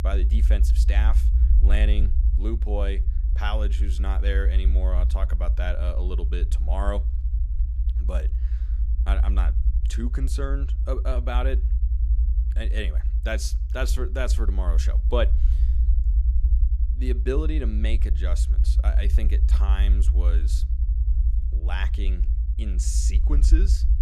by the defensive staff lanning lupoy pallage who's not there anymore i'll talk about that a little bit tomorrow but i'm not too concerned about it anyway that's, that's, for, that's for tomorrow's show but the ability to make adjustments, I think, at times was lacking in sequences